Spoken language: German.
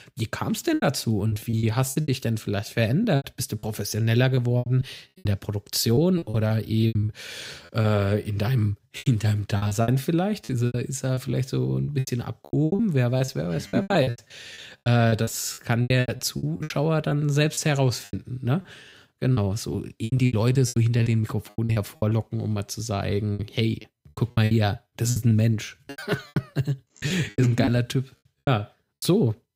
wie kam es denn dazu und wie hast du dich denn vielleicht verändert? Bist du professioneller geworden in der Produktion oder eben äh, in, deinem, in deinem Dasein vielleicht? Ist er, ist er vielleicht so ein bisschen abgehoben? Wer weiß, wer weiß, wer weiß? das kann der Zuschauer dann selbst herausfinden. Ne? Genau, so eben die Leute so hinter dem Mikrofon hervorlocken, um mal zu sagen: hey, Guck mal hier, das ist ein Mensch. ist ein geiler Typ. Ja, so.